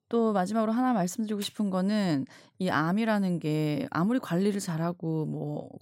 마지막으로 하나 말씀드리고 싶은 거는 이 암이라는 게 아무리 관리를 잘하고 뭐